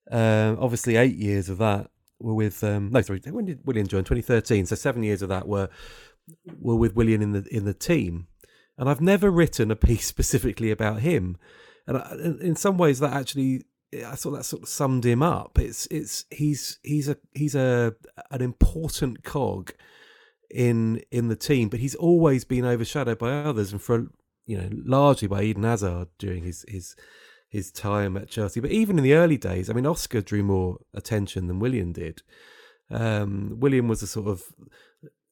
obviously eight years of that were with um, no sorry, When did William join? Twenty thirteen. So seven years of that were were with William in the in the team, and I've never written a piece specifically about him, and I, in some ways that actually. I thought that sort of summed him up it's it's he's he's a he's a an important cog in in the team but he's always been overshadowed by others and for, you know largely by Eden Hazard during his, his his time at Chelsea but even in the early days I mean Oscar drew more attention than William did um William was a sort of